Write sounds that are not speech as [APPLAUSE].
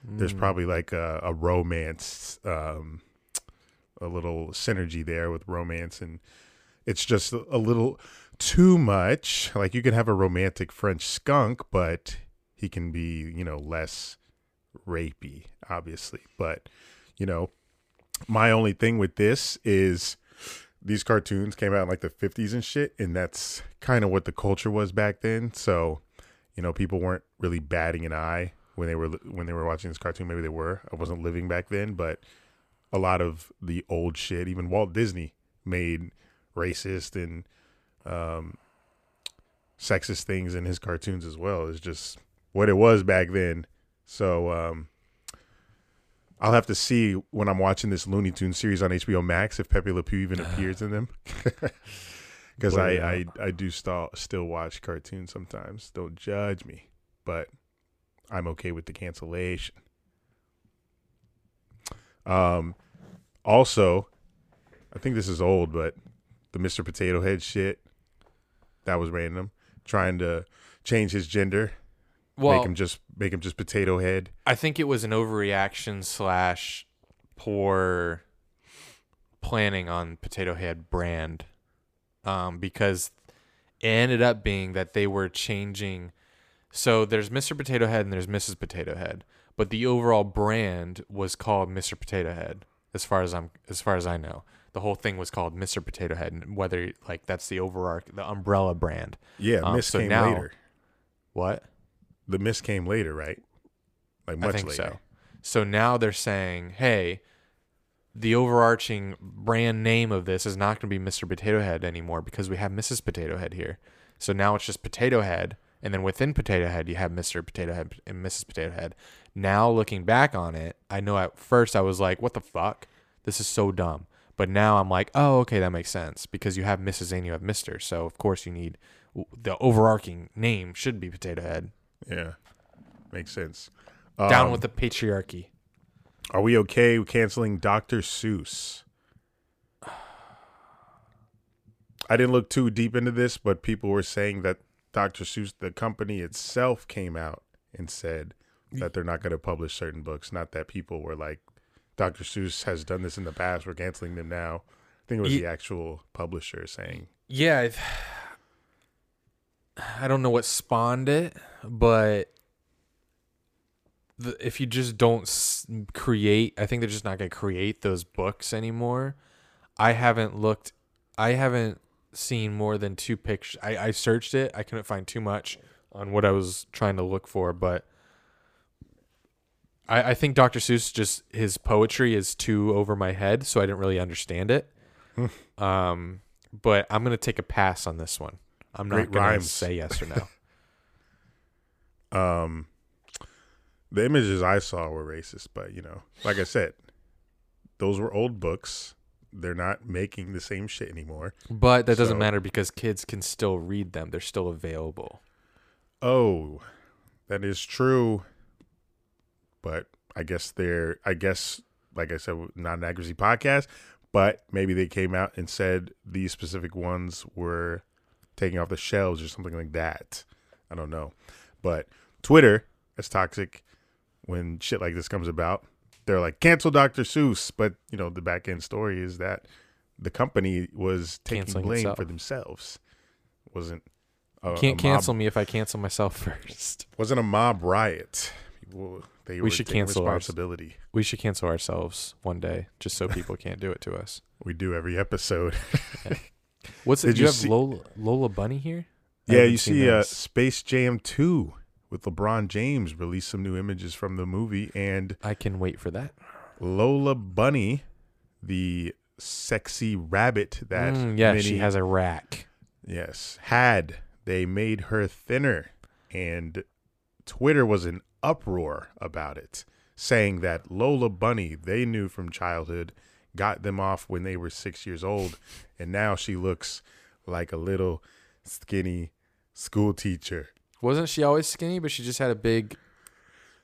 there's probably like a, a romance, um, a little synergy there with romance, and it's just a little. Too much, like you can have a romantic French skunk, but he can be, you know, less rapey, obviously. But you know, my only thing with this is these cartoons came out in like the '50s and shit, and that's kind of what the culture was back then. So, you know, people weren't really batting an eye when they were when they were watching this cartoon. Maybe they were. I wasn't living back then, but a lot of the old shit, even Walt Disney, made racist and um sexist things in his cartoons as well is just what it was back then so um i'll have to see when i'm watching this looney tunes series on hbo max if pepe le Pew even [SIGHS] appears in them because [LAUGHS] I, I i do st- still watch cartoons sometimes don't judge me but i'm okay with the cancellation um also i think this is old but the mr potato head shit that was random. Trying to change his gender. Well, make him just make him just Potato Head. I think it was an overreaction slash poor planning on Potato Head brand. Um, because it ended up being that they were changing so there's Mr. Potato Head and there's Mrs. Potato Head, but the overall brand was called Mr. Potato Head, as far as I'm as far as I know the whole thing was called mister potato head and whether like that's the overarch the umbrella brand yeah miss um, so came now, later what the miss came later right like much I think later so. so now they're saying hey the overarching brand name of this is not going to be mister potato head anymore because we have mrs potato head here so now it's just potato head and then within potato head you have mister potato head and mrs potato head now looking back on it i know at first i was like what the fuck this is so dumb but now i'm like oh okay that makes sense because you have mrs and you have mr so of course you need the overarching name should be potato head yeah makes sense down um, with the patriarchy are we okay with canceling dr seuss [SIGHS] i didn't look too deep into this but people were saying that dr seuss the company itself came out and said that they're not going to publish certain books not that people were like Dr. Seuss has done this in the past. We're canceling them now. I think it was you, the actual publisher saying. Yeah. I've, I don't know what spawned it, but the, if you just don't create, I think they're just not going to create those books anymore. I haven't looked. I haven't seen more than two pictures. I, I searched it. I couldn't find too much on what I was trying to look for, but. I think Dr. Seuss just his poetry is too over my head, so I didn't really understand it. [LAUGHS] Um, But I'm going to take a pass on this one. I'm not going to say yes or no. [LAUGHS] Um, The images I saw were racist, but, you know, like I said, [LAUGHS] those were old books. They're not making the same shit anymore. But that doesn't matter because kids can still read them, they're still available. Oh, that is true but i guess they're i guess like i said not an accuracy podcast but maybe they came out and said these specific ones were taking off the shelves or something like that i don't know but twitter is toxic when shit like this comes about they're like cancel dr seuss but you know the back end story is that the company was taking Canceling blame itself. for themselves it wasn't a, you can't a cancel mob... me if i cancel myself first [LAUGHS] it wasn't a mob riot well, they we should cancel ourselves. We should cancel ourselves one day, just so people can't do it to us. [LAUGHS] we do every episode. [LAUGHS] okay. What's did it, you did have see, Lola, Lola Bunny here. I yeah, you see, uh, Space Jam Two with LeBron James released some new images from the movie, and I can wait for that. Lola Bunny, the sexy rabbit that. Mm, yeah, Minnie, she has a rack. Yes, had they made her thinner, and Twitter was an. Uproar about it saying that Lola Bunny, they knew from childhood, got them off when they were six years old, and now she looks like a little skinny school teacher. Wasn't she always skinny, but she just had a big